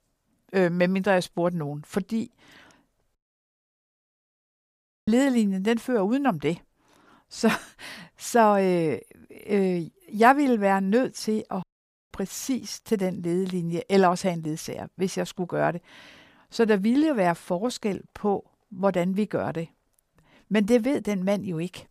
øh, medmindre jeg spurgte nogen. Fordi ledelinjen, den fører udenom det. Så, så øh, øh, jeg vil være nødt til at præcis til den ledelinje, eller også have en ledsager, hvis jeg skulle gøre det. Så der ville jo være forskel på, Hvordan vi gør det. Men det ved den mand jo ikke,